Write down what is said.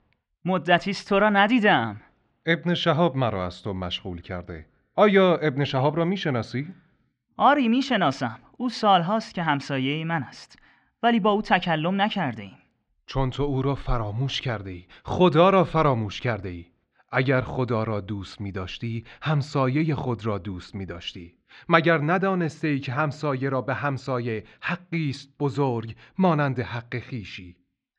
مدتی است تو را ندیدم ابن شهاب مرا از تو مشغول کرده آیا ابن شهاب را میشناسی آری میشناسم او سالهاست که همسایه من است ولی با او تکلم نکردهایم چون تو او را فراموش کرده ای خدا را فراموش کرده ای اگر خدا را دوست می داشتی همسایه خود را دوست می داشتی مگر ندانسته ای که همسایه را به همسایه حقی است بزرگ مانند حق خیشی